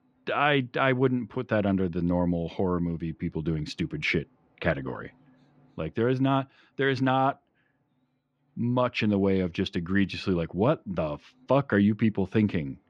i, I wouldn't put that under the normal horror movie people doing stupid shit category like there is not there is not much in the way of just egregiously like what the fuck are you people thinking